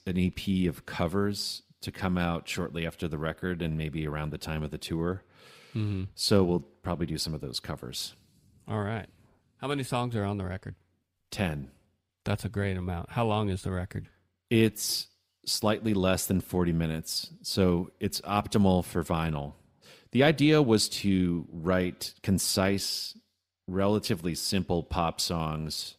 an ep of covers to come out shortly after the record and maybe around the time of the tour. Mm-hmm. So we'll probably do some of those covers. All right. How many songs are on the record? 10. That's a great amount. How long is the record? It's slightly less than 40 minutes. So it's optimal for vinyl. The idea was to write concise, relatively simple pop songs,